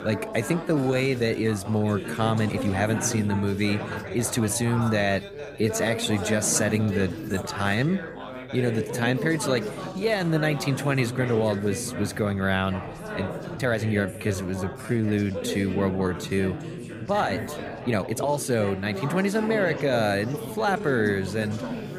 like i think the way that is more common if you haven't seen the movie is to assume that it's actually just setting the the time you know the time period so like yeah in the 1920s grindelwald was was going around and terrorizing europe because it was a prelude to world war ii but you know, it's also 1920s America and flappers, and